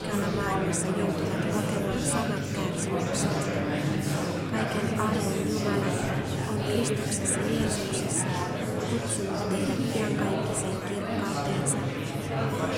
maailmassa joutuvat kokemaan samat kärsimykset. Kaiken armon Jumala on Kristuksessa Jeesuksessa kutsunut teidät iankaikkiseen kirkkauteensa.